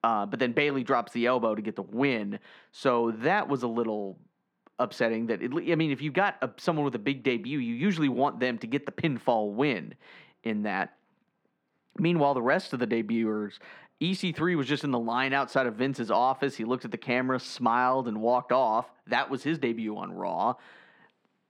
Uh, but then Bailey drops the elbow to get the win. So that was a little upsetting. That it, I mean, if you've got a, someone with a big debut, you usually want them to get the pinfall win. In that, meanwhile, the rest of the debuters, EC3 was just in the line outside of Vince's office. He looked at the camera, smiled, and walked off. That was his debut on Raw.